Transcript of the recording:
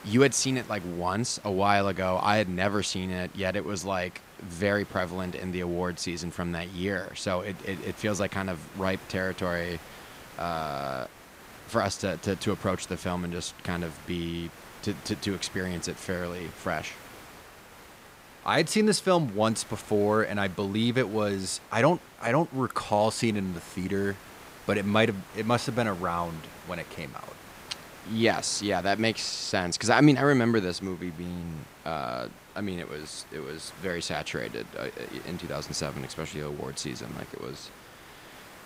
you had seen it like once a while ago. I had never seen it yet. It was like very prevalent in the award season from that year. So it, it it feels like kind of ripe territory, uh, for us to, to to approach the film and just kind of be to, to to experience it fairly fresh. I had seen this film once before, and I believe it was. I don't I don't recall seeing it in the theater, but it might have. It must have been around when it came out. Yes, yeah, that makes sense. Because I mean, I remember this movie being—I uh, mean, it was it was very saturated in 2007, especially the award season. Like it was,